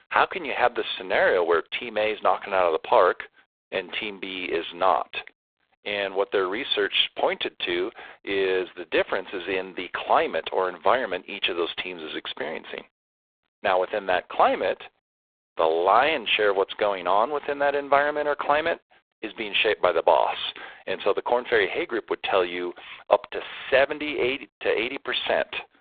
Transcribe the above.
How can you have this scenario where team A is knocking out of the park and team B is not? And what their research pointed to is the differences in the climate or environment each of those teams is experiencing now within that climate the lion's share of what's going on within that environment or climate is being shaped by the boss and so the corn fairy hay group would tell you up to 70 80 to 80 percent